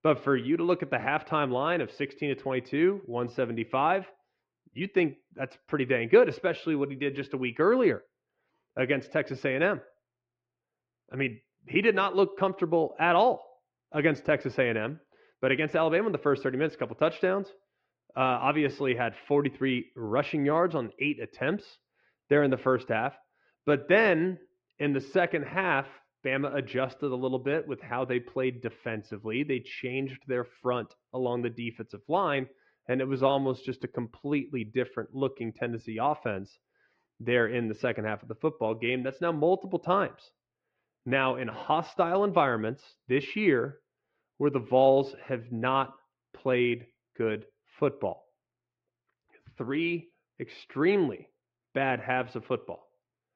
But for you to look at the halftime line of sixteen to twenty-two, one seventy-five, you would think that's pretty dang good, especially what he did just a week earlier against Texas A&M. I mean he did not look comfortable at all against texas a&m but against alabama in the first 30 minutes a couple of touchdowns uh, obviously had 43 rushing yards on eight attempts there in the first half but then in the second half bama adjusted a little bit with how they played defensively they changed their front along the defensive line and it was almost just a completely different looking Tennessee offense there in the second half of the football game that's now multiple times now, in hostile environments this year where the Vols have not played good football. Three extremely bad halves of football.